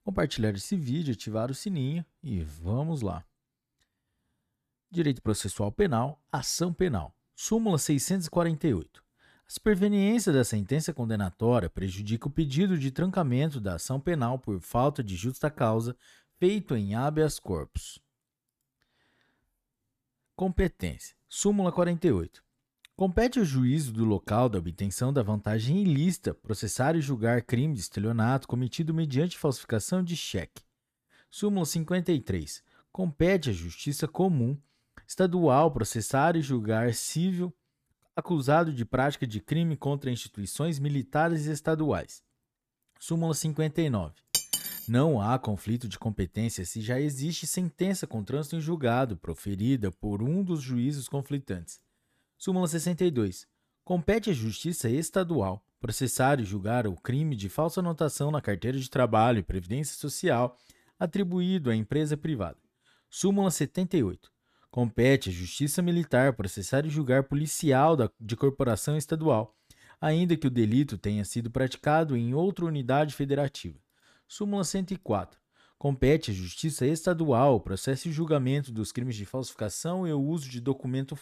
compartilhar esse vídeo, ativar o sininho e vamos lá! Direito processual penal, ação penal. Súmula 648. As superveniência da sentença condenatória prejudica o pedido de trancamento da ação penal por falta de justa causa feito em habeas corpus. Competência. Súmula 48. Compete ao juízo do local da obtenção da vantagem ilícita processar e julgar crime de estelionato cometido mediante falsificação de cheque. Súmula 53. Compete à Justiça Comum, Estadual processar e julgar civil. Acusado de prática de crime contra instituições militares e estaduais. Súmula 59. Não há conflito de competência se já existe sentença com trânsito em julgado proferida por um dos juízes conflitantes. Súmula 62. Compete à justiça estadual processar e julgar o crime de falsa anotação na carteira de trabalho e previdência social atribuído à empresa privada. Súmula 78. Compete à Justiça Militar, processar e julgar policial da, de corporação estadual, ainda que o delito tenha sido praticado em outra unidade federativa. Súmula 104: Compete a Justiça Estadual, o processo e julgamento dos crimes de falsificação e o uso de documento